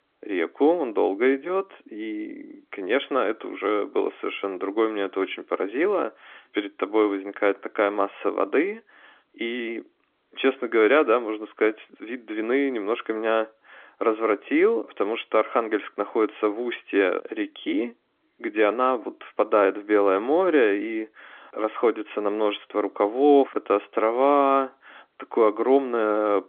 реку. Он долго идет, И, конечно, это уже было совершенно другое. Мне это очень поразило. Перед тобой возникает такая масса воды. И, честно говоря, да, можно сказать, вид Двины немножко меня развратил, потому что Архангельск находится в устье реки, где она вот впадает в Белое море и расходится на множество рукавов. Это острова, такое огромное